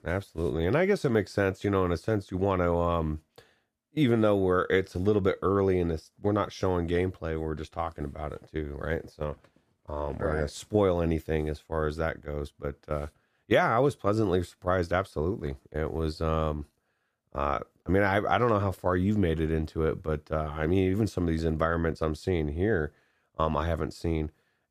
absolutely, and I guess it makes sense, you know, in a sense, you want to, um, even though we're it's a little bit early and we're not showing gameplay, we're just talking about it too, right, so um, right. we're gonna spoil anything as far as that goes, but uh, yeah, I was pleasantly surprised, absolutely, it was um." Uh, i mean i I don't know how far you've made it into it but uh, I mean even some of these environments I'm seeing here um I haven't seen